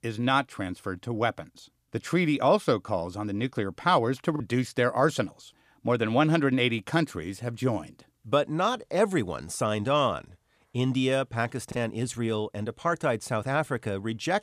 is not transferred to weapons. The treaty also calls on the nuclear powers to reduce their arsenals. More than 180 countries have joined, but not everyone signed on. India, Pakistan, Israel, and apartheid South Africa